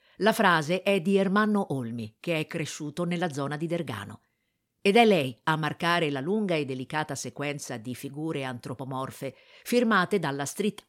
La frase è di Ermanno Olmi, che è cresciuto nella zona di Dergano. Ed è lei a marcare la lunga e delicata sequenza di figure antropomorfe firmate dalla street